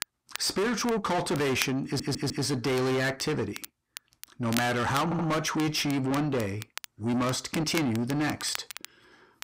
Spiritual cultivation is a daily activity. No matter how much we achieve one day, we must continue the next.